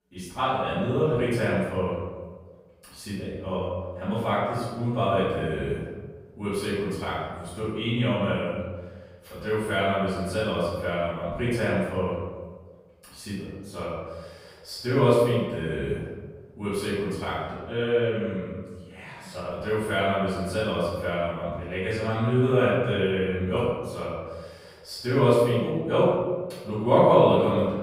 i streg af nederlag, fritager ham for sit dag, og han må faktisk umiddelbart være, øh, UFC-kontrakt. Jeg kunne forstå enig om, at... Og det er jo fair nok, hvis han selv også er fair nok om... ham for... ...sitter. Så... Så det er jo også fint, uh... ...UFC-kontrakt. Ja, øhm... yeah, så der... Og det er jo fair nok, hvis han selv også er fair nok om... Vi lægger så mange nyheder, at øhm... jo, Så... Så det er jo også fint... Oh, jo, jo... Luke Rockhold er kommet...